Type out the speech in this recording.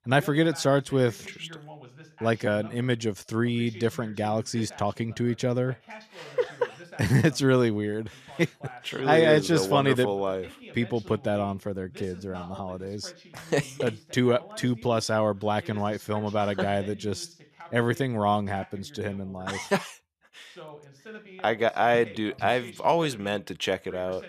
and i forget it starts with interesting like what? an image of three different galaxies talking to each other it's really weird it truly I, is it's just a funny that life. people put that on for their kids around the holidays a two up two plus hour black and white film about a guy that just everything wrong happens to him in life i got i do i've always meant to check it out